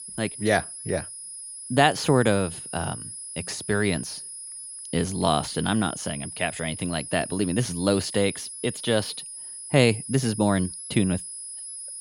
Like, yeah, yeah. That sort of um, experience is lost. And I'm not saying I'm capturing anything like that. Believe me, this is low stakes. It's just. Hey, this is more in tune with